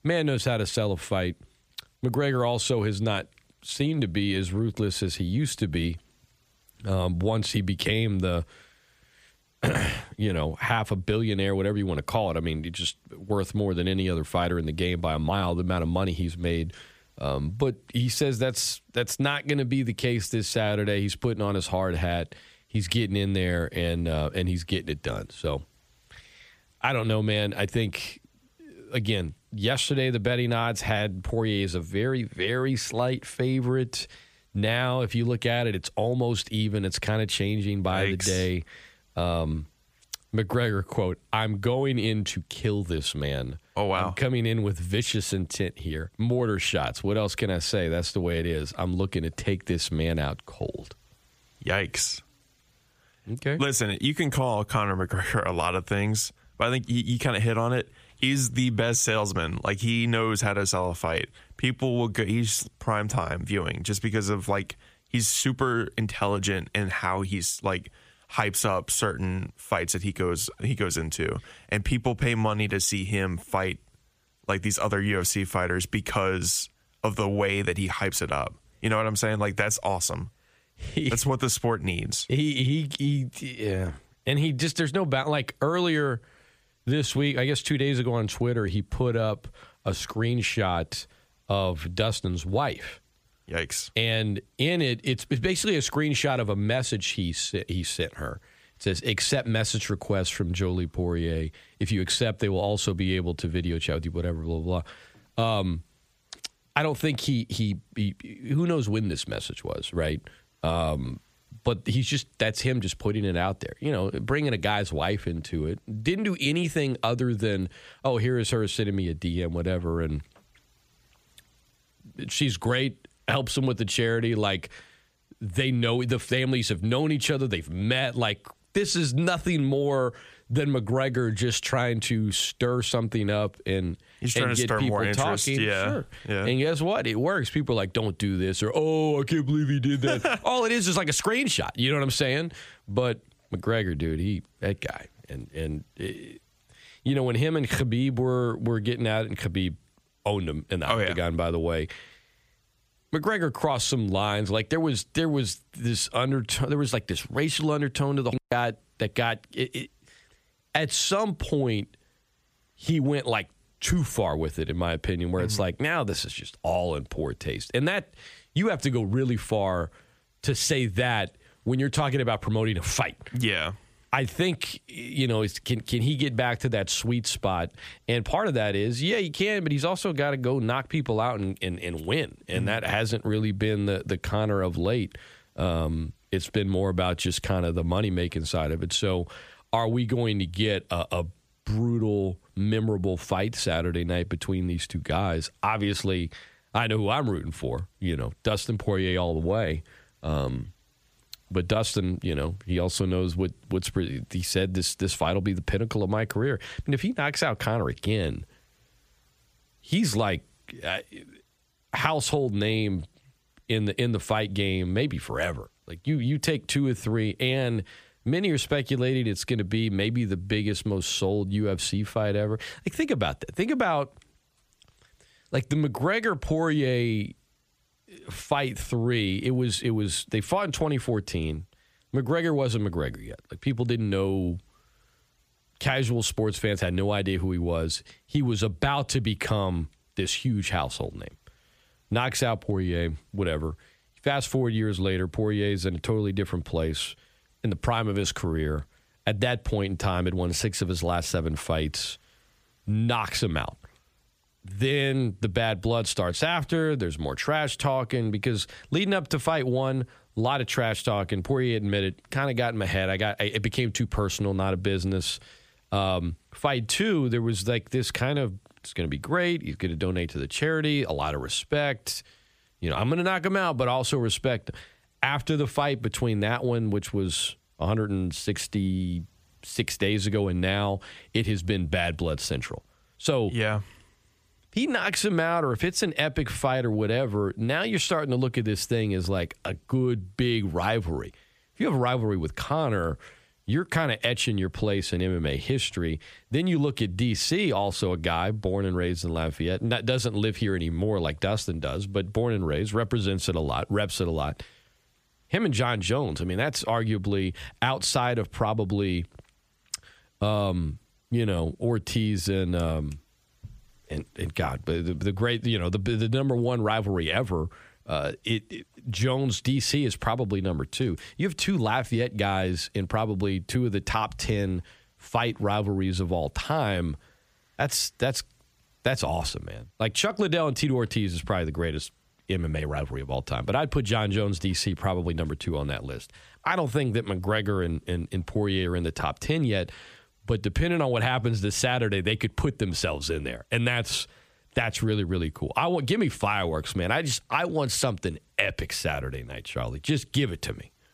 man knows how to sell a fight McGregor also has not seemed to be as ruthless as he used to be um, once he became the you know half a billionaire whatever you want to call it I mean he just worth more than any other fighter in the game by a mile the amount of money he's made. Um, but he says that's that's not going to be the case this Saturday. He's putting on his hard hat. He's getting in there and uh, and he's getting it done. So I don't know, man. I think again yesterday the betting odds had Poirier as a very very slight favorite. Now if you look at it, it's almost even. It's kind of changing by Yikes. the day. Um, McGregor quote: "I'm going in to kill this man." Oh wow! I'm coming in with vicious intent here. Mortar shots. What else can I say? That's the way it is. I'm looking to take this man out cold. Yikes! Okay. Listen, you can call Conor McGregor a lot of things, but I think you kind of hit on it. He's the best salesman. Like he knows how to sell a fight. People will go He's prime time viewing just because of like he's super intelligent and in how he's like hypes up certain fights that he goes he goes into and people pay money to see him fight like these other UFC fighters because of the way that he hypes it up. You know what I'm saying? Like that's awesome. He, that's what the sport needs. He, he he yeah. And he just there's no bound. like earlier this week, I guess 2 days ago on Twitter, he put up a screenshot of Dustin's wife. Yikes. And in it it's, it's basically a screenshot of a message he he sent her. Says accept message requests from Jolie Poirier. If you accept, they will also be able to video chat with you. Whatever, blah blah. Um, I don't think he, he he. Who knows when this message was right? Um, but he's just that's him just putting it out there. You know, bringing a guy's wife into it didn't do anything other than oh here is her sending me a DM whatever and she's great helps them with the charity. Like they know the families have known each other. They've met like. This is nothing more than McGregor just trying to stir something up and, He's and get to stir people more talking. Yeah. Sure. yeah, and guess what? It works. People are like, don't do this, or oh, I can't believe he did that. All it is is like a screenshot. You know what I'm saying? But McGregor, dude, he that guy. And and it, you know when him and Khabib were were getting at and Khabib owned him in the oh, Octagon. Yeah. By the way, McGregor crossed some lines. Like there was there was. This undertone there was like this racial undertone to the whole guy that got it, it, at some point he went like too far with it, in my opinion, where mm-hmm. it's like now this is just all in poor taste, and that you have to go really far to say that when you're talking about promoting a fight, yeah, I think you know' can can he get back to that sweet spot, and part of that is, yeah, he can, but he's also got to go knock people out and and, and win, and mm-hmm. that hasn't really been the the Connor of late. Um, it's been more about just kind of the money making side of it. So, are we going to get a, a brutal, memorable fight Saturday night between these two guys? Obviously, I know who I'm rooting for. You know, Dustin Poirier all the way. Um, but Dustin, you know, he also knows what what's he said. This this fight will be the pinnacle of my career. And if he knocks out Connor again, he's like uh, household name in the in the fight game, maybe forever. Like you you take two or three, and many are speculating it's going to be maybe the biggest, most sold UFC fight ever. Like think about that. Think about like the McGregor Poirier fight three, it was, it was, they fought in 2014. McGregor wasn't McGregor yet. Like people didn't know casual sports fans had no idea who he was. He was about to become this huge household name. Knocks out Poirier, whatever. Fast forward years later, Poirier's in a totally different place, in the prime of his career. At that point in time, had won six of his last seven fights. Knocks him out. Then the bad blood starts. After there's more trash talking because leading up to fight one, a lot of trash talking. Poirier admitted, kind of got in my head. I got I, it became too personal, not a business. Um, fight two, there was like this kind of. It's gonna be great. He's gonna to donate to the charity. A lot of respect. You know, I'm gonna knock him out, but also respect after the fight between that one, which was 166 days ago, and now it has been Bad Blood Central. So, yeah, if he knocks him out, or if it's an epic fight or whatever, now you're starting to look at this thing as like a good big rivalry. If you have a rivalry with Connor, you're kind of etching your place in MMA history. Then you look at DC, also a guy born and raised in Lafayette, and that doesn't live here anymore, like Dustin does. But born and raised, represents it a lot, reps it a lot. Him and John Jones—I mean, that's arguably outside of probably, um, you know, Ortiz and um, and, and God, but the, the great—you know—the the number one rivalry ever. Uh, it, it, Jones DC is probably number two. You have two Lafayette guys in probably two of the top ten fight rivalries of all time. That's that's that's awesome, man. Like Chuck Liddell and Tito Ortiz is probably the greatest MMA rivalry of all time, but I'd put John Jones DC probably number 2 on that list. I don't think that McGregor and, and and Poirier are in the top 10 yet, but depending on what happens this Saturday, they could put themselves in there. And that's that's really really cool. I want give me fireworks, man. I just I want something epic Saturday night, Charlie. Just give it to me.